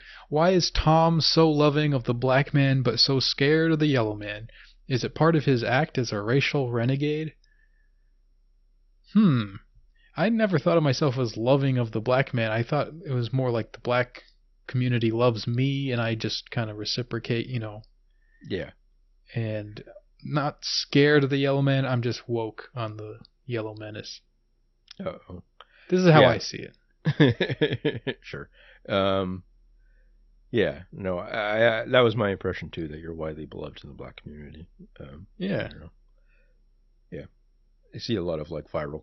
Why is Tom so loving of the black man but so scared of the yellow man? Is it part of his act as a racial renegade? Hmm. I never thought of myself as loving of the black man. I thought it was more like the black community loves me and I just kind of reciprocate, you know? Yeah. And not scared of the yellow man. I'm just woke on the yellow menace oh this is how yeah. I see it sure um yeah no I, I that was my impression too that you're widely beloved in the black community um, yeah you know. yeah I see a lot of like viral